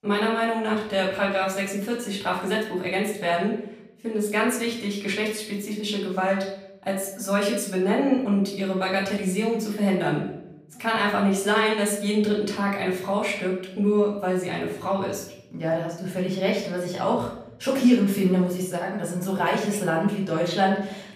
meiner Meinung nach der Paragraf 46 Strafgesetzbuch ergänzt werden. Ich finde es ganz wichtig, geschlechtsspezifische Gewalt als solche zu benennen und ihre Bagatellisierung zu verhindern. Es kann einfach nicht sein, dass jeden dritten Tag eine Frau stirbt, nur weil sie eine Frau ist. Ja, da hast du völlig recht. Was ich auch schockierend finde, muss ich sagen, dass in so reiches Land wie Deutschland